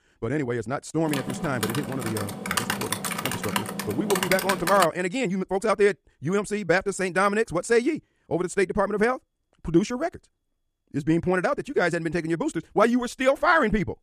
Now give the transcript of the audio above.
But anyway, it's not storming at this time, but it hit one of the, uh, I guess, important infrastructures. But we will be back on tomorrow. And again, you folks out there at UMC, Baptist, St. Dominic's, what say ye? Over to the State Department of Health, produce your records it's being pointed out that you guys hadn't been taking your boosters while you were still firing